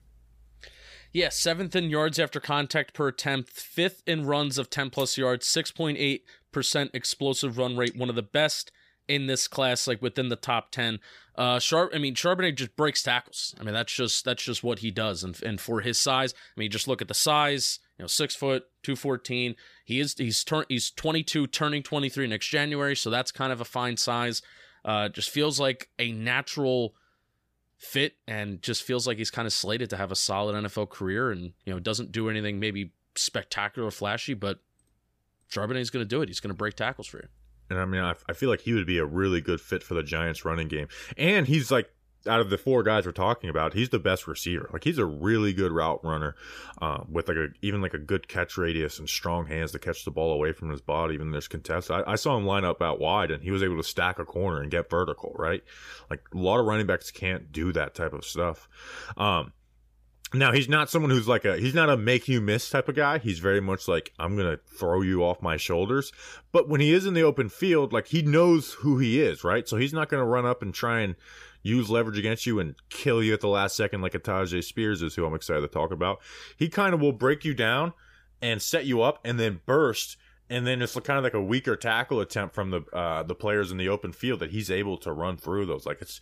Yeah, seventh in yards after contact per attempt, fifth in runs of ten plus yards, six point eight percent explosive run rate, one of the best in this class, like within the top ten. Sharp, uh, I mean, Charbonnet just breaks tackles. I mean, that's just that's just what he does, and, and for his size, I mean, just look at the size. You know, six foot two fourteen. He is he's turn he's twenty two, turning twenty three next January. So that's kind of a fine size. Uh, just feels like a natural fit and just feels like he's kind of slated to have a solid nfl career and you know doesn't do anything maybe spectacular or flashy but charbonnet is going to do it he's going to break tackles for you and i mean i feel like he would be a really good fit for the giants running game and he's like out of the four guys we're talking about, he's the best receiver. Like, he's a really good route runner, uh, with like a, even like a good catch radius and strong hands to catch the ball away from his body, even there's contests. I, I saw him line up out wide and he was able to stack a corner and get vertical, right? Like, a lot of running backs can't do that type of stuff. Um. Now he's not someone who's like a he's not a make you miss type of guy. He's very much like, I'm gonna throw you off my shoulders. But when he is in the open field, like he knows who he is, right? So he's not gonna run up and try and use leverage against you and kill you at the last second, like a Spears is who I'm excited to talk about. He kind of will break you down and set you up and then burst. And then it's kind of like a weaker tackle attempt from the uh, the players in the open field that he's able to run through those. Like it's